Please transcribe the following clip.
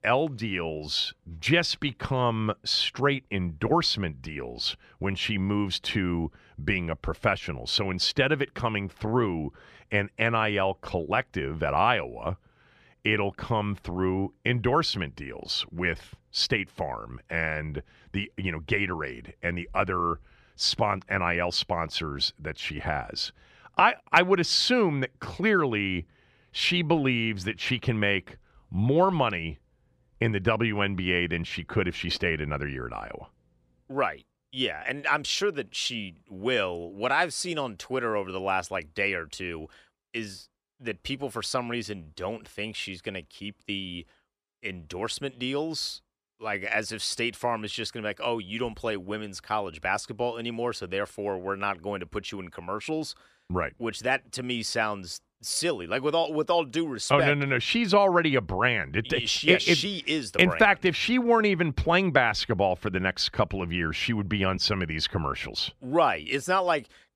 deals just become straight endorsement deals when she moves to being a professional so instead of it coming through an nil collective at iowa it'll come through endorsement deals with state farm and the you know gatorade and the other nil sponsors that she has i, I would assume that clearly she believes that she can make more money in the wnba than she could if she stayed another year in iowa right yeah and i'm sure that she will what i've seen on twitter over the last like day or two is that people for some reason don't think she's going to keep the endorsement deals like as if state farm is just going to be like oh you don't play women's college basketball anymore so therefore we're not going to put you in commercials right which that to me sounds Silly, like with all with all due respect. Oh no, no, no! She's already a brand. It, she, it, yeah, it, she is the. In brand. fact, if she weren't even playing basketball for the next couple of years, she would be on some of these commercials. Right. It's not like